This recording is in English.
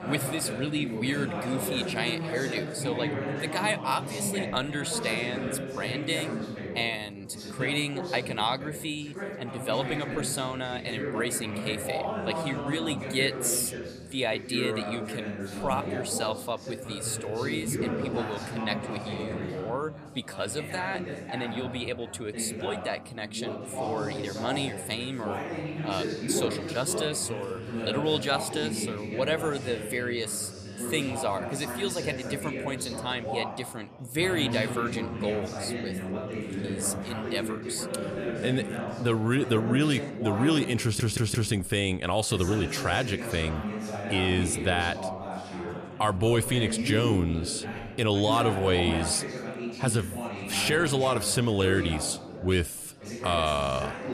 with this really weird, goofy, giant hairdo. So, like, the guy obviously understands branding and creating iconography and developing a persona and embracing kayfabe. Like, he really gets. The idea that you can prop yourself up with these stories and people will connect with you more because of that, and then you'll be able to exploit that connection for either money or fame or uh, social justice or literal justice or whatever the various things are. Because it feels like at different points in time he had different, very divergent goals with these endeavors. And the re- the really the really interesting thing, and also the really tragic thing. Is that our boy Phoenix Jones? In a lot of ways, has a shares a lot of similarities with